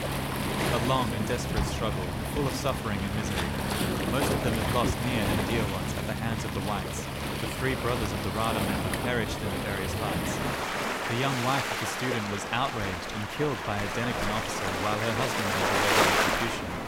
A long and desperate struggle, full of suffering and misery. Most of them have lost near and dear ones at the hands of the whites. The three brothers of the Rada member perished in the various fights. The young wife of the student was outraged and killed by a Denikin officer while her husband was awaiting execution.